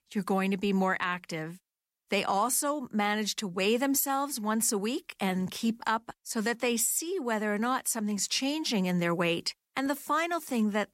you're going to be more active. They also manage to weigh themselves once a week and keep up so that they see whether or not something's changing in their weight. And the final thing that